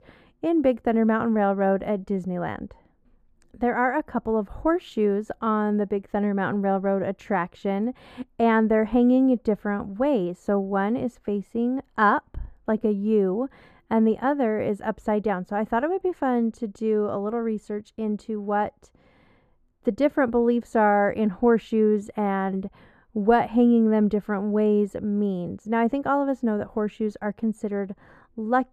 in Big Thunder Mountain Railroad at Disneyland. There are a couple of horseshoes on the Big Thunder Mountain Railroad attraction and they're hanging different ways. So one is facing up like a U and the other is upside down. So I thought it would be fun to do a little research into what the different beliefs are in horseshoes and what hanging them different ways means. Now, I think all of us know that horseshoes are considered